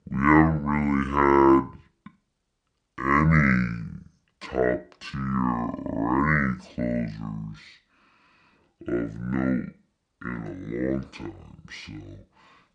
we haven't really had. Any top tier or any closers of note in a long time. So